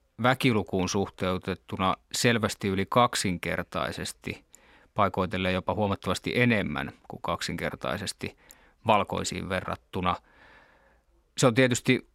väkilukuun suhteutettuna selvästi yli kaksinkertaisesti, paikoitellen jopa huomattavasti enemmän kuin kaksinkertaisesti valkoisiin verrattuna. Se on tietysti